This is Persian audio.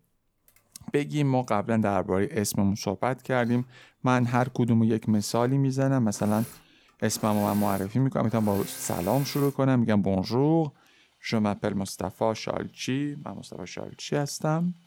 بگیم ما قبلا درباره اسممون صحبت کردیم من هر کدوم یک مثالی میزنم مثلا اسمم رو معرفی میکنم میتونم با سلام شروع کنم میگم بونجور شما مستفا مصطفى شالچی من مصطفى شالچی هستم